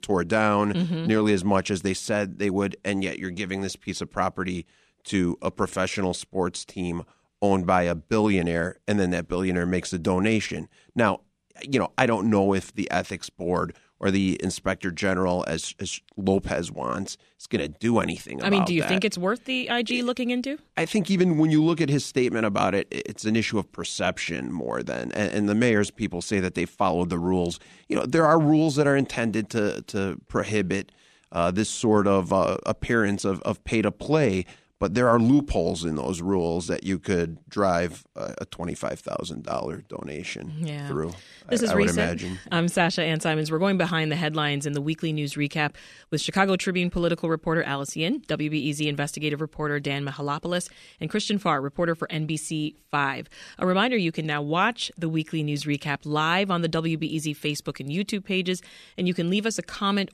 tore down, mm-hmm. nearly as much as they said they would, and yet you're giving this piece of property to a professional sports team owned by a billionaire, and then that billionaire makes a donation. Now, you know, I don't know if the ethics board or the inspector general as, as lopez wants is going to do anything about i mean do you that. think it's worth the ig looking into i think even when you look at his statement about it it's an issue of perception more than and, and the mayor's people say that they followed the rules you know there are rules that are intended to to prohibit uh, this sort of uh, appearance of, of pay to play but there are loopholes in those rules that you could drive a $25,000 donation yeah. through, this I, is I recent. would imagine. I'm Sasha Ann Simons. We're going behind the headlines in the weekly news recap with Chicago Tribune political reporter Alice Yin, WBEZ investigative reporter Dan Mihalopoulos, and Christian Farr, reporter for NBC5. A reminder, you can now watch the weekly news recap live on the WBEZ Facebook and YouTube pages. And you can leave us a comment